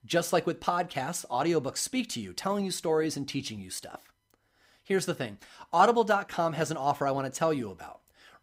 Just like with podcasts, audiobooks speak to you, telling you stories and teaching you stuff. Here's the thing audible.com has an offer I want to tell you about.